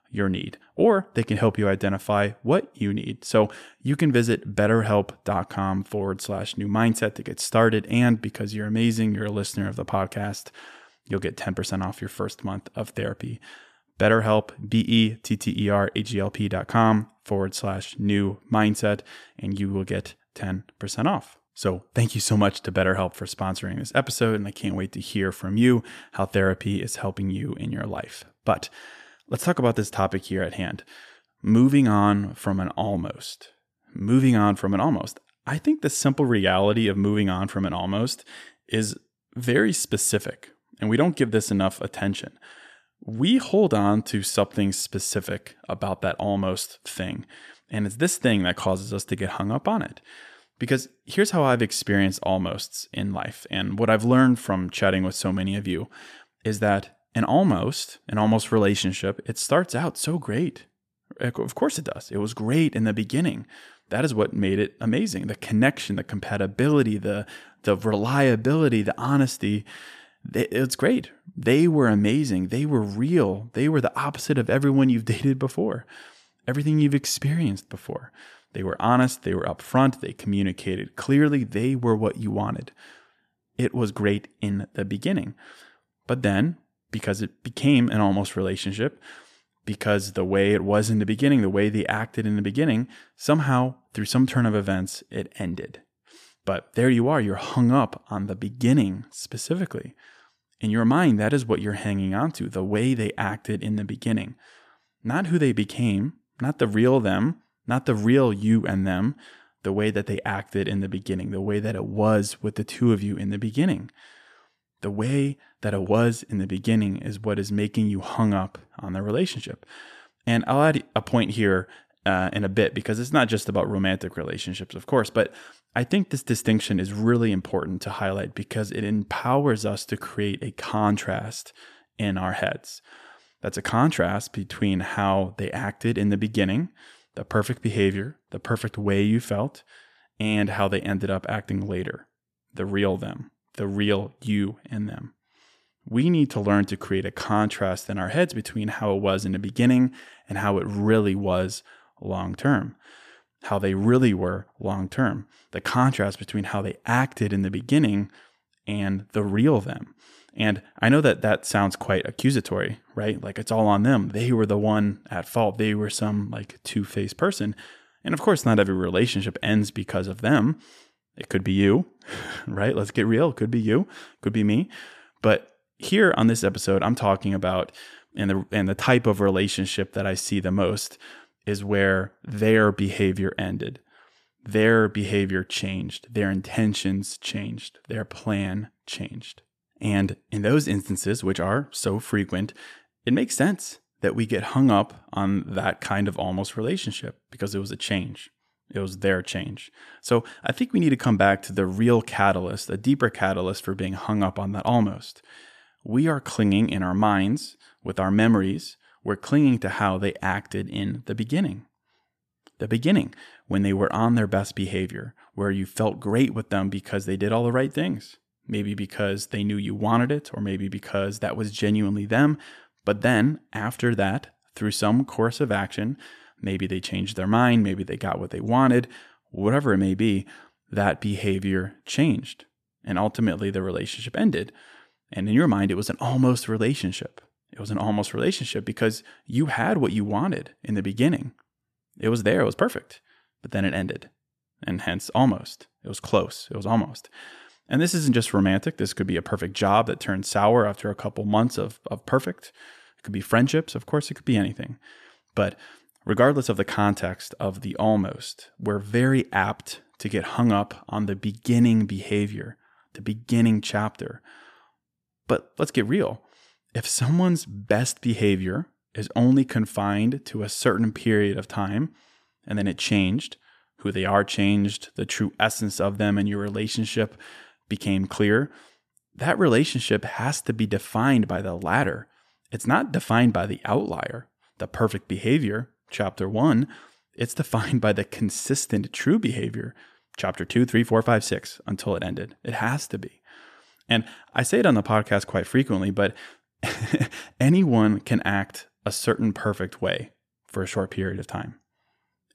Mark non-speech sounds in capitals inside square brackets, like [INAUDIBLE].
your need or they can help you identify what you need. So you can visit betterhelp.com forward slash new mindset to get started. And because you're amazing, you're a listener of the podcast, you'll get 10% off your first month of therapy. BetterHelp, dot pcom forward slash new mindset and you will get 10% off. So, thank you so much to BetterHelp for sponsoring this episode. And I can't wait to hear from you how therapy is helping you in your life. But let's talk about this topic here at hand moving on from an almost. Moving on from an almost. I think the simple reality of moving on from an almost is very specific. And we don't give this enough attention. We hold on to something specific about that almost thing. And it's this thing that causes us to get hung up on it. Because here's how I've experienced almosts in life. And what I've learned from chatting with so many of you is that an almost, an almost relationship, it starts out so great. Of course it does. It was great in the beginning. That is what made it amazing the connection, the compatibility, the, the reliability, the honesty. It's great. They were amazing. They were real. They were the opposite of everyone you've dated before, everything you've experienced before. They were honest. They were upfront. They communicated clearly. They were what you wanted. It was great in the beginning. But then because it became an almost relationship, because the way it was in the beginning, the way they acted in the beginning, somehow through some turn of events, it ended. But there you are. You're hung up on the beginning specifically in your mind. That is what you're hanging on to the way they acted in the beginning, not who they became, not the real them. Not the real you and them, the way that they acted in the beginning, the way that it was with the two of you in the beginning. The way that it was in the beginning is what is making you hung up on the relationship. And I'll add a point here uh, in a bit because it's not just about romantic relationships, of course, but I think this distinction is really important to highlight because it empowers us to create a contrast in our heads. That's a contrast between how they acted in the beginning the perfect behavior the perfect way you felt and how they ended up acting later the real them the real you and them we need to learn to create a contrast in our heads between how it was in the beginning and how it really was long term how they really were long term the contrast between how they acted in the beginning and the real them and i know that that sounds quite accusatory right like it's all on them they were the one at fault they were some like two-faced person and of course not every relationship ends because of them it could be you right let's get real it could be you could be me but here on this episode i'm talking about and the and the type of relationship that i see the most is where their behavior ended their behavior changed, their intentions changed, their plan changed. And in those instances, which are so frequent, it makes sense that we get hung up on that kind of almost relationship because it was a change. It was their change. So I think we need to come back to the real catalyst, a deeper catalyst for being hung up on that almost. We are clinging in our minds with our memories, we're clinging to how they acted in the beginning. The beginning when they were on their best behavior, where you felt great with them because they did all the right things, maybe because they knew you wanted it, or maybe because that was genuinely them. But then, after that, through some course of action, maybe they changed their mind, maybe they got what they wanted, whatever it may be, that behavior changed. And ultimately, the relationship ended. And in your mind, it was an almost relationship. It was an almost relationship because you had what you wanted in the beginning. It was there. It was perfect. But then it ended. And hence, almost. It was close. It was almost. And this isn't just romantic. This could be a perfect job that turned sour after a couple months of, of perfect. It could be friendships. Of course, it could be anything. But regardless of the context of the almost, we're very apt to get hung up on the beginning behavior, the beginning chapter. But let's get real. If someone's best behavior, Is only confined to a certain period of time. And then it changed who they are, changed the true essence of them, and your relationship became clear. That relationship has to be defined by the latter. It's not defined by the outlier, the perfect behavior, chapter one. It's defined by the consistent true behavior, chapter two, three, four, five, six, until it ended. It has to be. And I say it on the podcast quite frequently, but [LAUGHS] anyone can act. A certain perfect way for a short period of time.